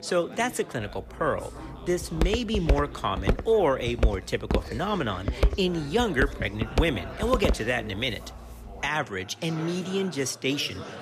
So that's a clinical pearl. This may be more common or a more typical phenomenon in younger pregnant women, and we'll get to that in a minute. Average and median gestation